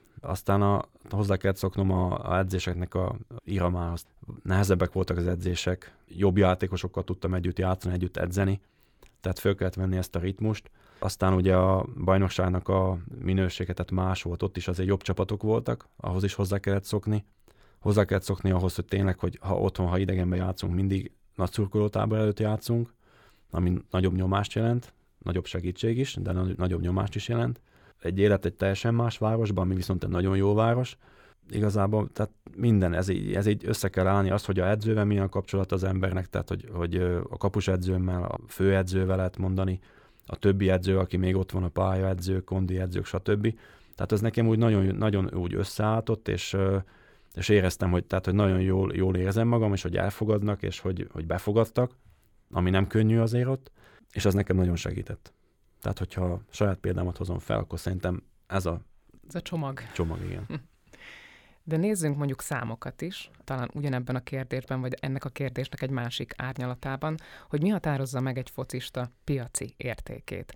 Aztán a, hozzá kellett szoknom a, a edzéseknek a iramához. Nehezebbek voltak az edzések, jobb játékosokkal tudtam együtt játszani, együtt edzeni, tehát fel venni ezt a ritmust. Aztán ugye a bajnokságnak a minőséget, más volt, ott is azért jobb csapatok voltak, ahhoz is hozzá kellett szokni hozzá kell szokni ahhoz, hogy tényleg, hogy ha otthon, ha idegenben játszunk, mindig nagy szurkolótábor előtt játszunk, ami nagyobb nyomást jelent, nagyobb segítség is, de nagyobb nyomást is jelent. Egy élet egy teljesen más városban, ami viszont egy nagyon jó város. Igazából tehát minden, ez így, ez így össze kell állni, az, hogy a edzővel milyen a kapcsolat az embernek, tehát hogy, hogy a kapus edzőmmel, a főedzővel lehet mondani, a többi edző, aki még ott van, a edzők, kondi edzők, stb. Tehát ez nekem úgy nagyon, nagyon úgy összálltott és és éreztem, hogy, tehát, hogy nagyon jól, jól érzem magam, és hogy elfogadnak, és hogy, hogy, befogadtak, ami nem könnyű azért ott, és az nekem nagyon segített. Tehát, hogyha saját példámat hozom fel, akkor szerintem ez a... Ez a csomag. Csomag, igen. De nézzünk mondjuk számokat is, talán ugyanebben a kérdésben, vagy ennek a kérdésnek egy másik árnyalatában, hogy mi határozza meg egy focista piaci értékét.